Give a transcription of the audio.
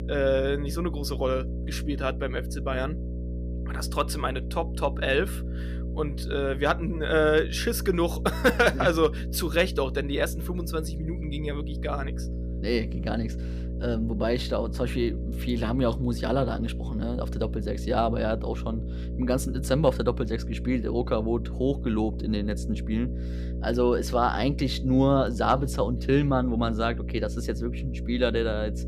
nicht so eine große Rolle gespielt hat beim FC Bayern, war das trotzdem eine Top, Top Elf. Und äh, wir hatten äh, Schiss genug, ja. also zu Recht auch, denn die ersten 25 Minuten ging ja wirklich gar nichts. Nee, ging gar nichts. Ähm, wobei ich da zum Beispiel, viele haben ja auch Musiala da angesprochen, ne, auf der Doppel-Sechs. Ja, aber er hat auch schon im ganzen Dezember auf der Doppel-Sechs gespielt. Der Oka wurde hochgelobt in den letzten Spielen. Also es war eigentlich nur Sabitzer und Tillmann, wo man sagt, okay, das ist jetzt wirklich ein Spieler, der da jetzt